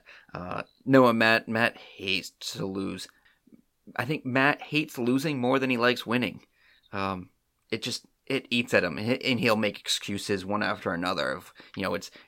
Uh, Noah Matt Matt hates to lose. I think Matt hates losing more than he likes winning. Um, it just it eats at him and he'll make excuses one after another of you know it's